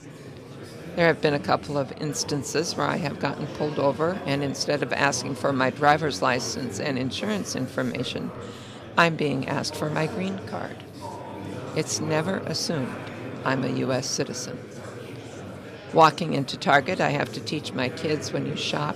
There have been a couple of instances where I have gotten pulled over, and instead of asking for my driver's license and insurance information, I'm being asked for my green card. It's never assumed I'm a U.S. citizen walking into target i have to teach my kids when you